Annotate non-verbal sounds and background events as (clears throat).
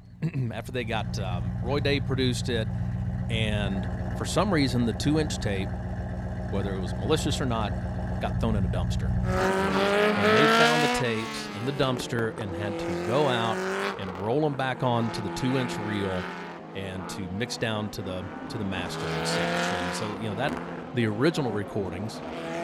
(clears throat) after they got um, roy day produced it and for some reason the two inch tape whether it was malicious or not got thrown in a dumpster Ooh. and they found the tapes in the dumpster and had to go out and roll them back on to the two inch reel and to mix down to the to the master and such. And so, you know, that the original recordings,